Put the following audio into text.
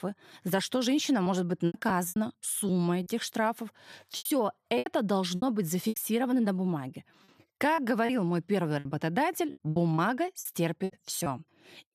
за что женщина может быть наказана, сумма этих штрафов. Все это должно быть зафиксировано на бумаге. Как говорил мой первый работодатель, бумага стерпит все.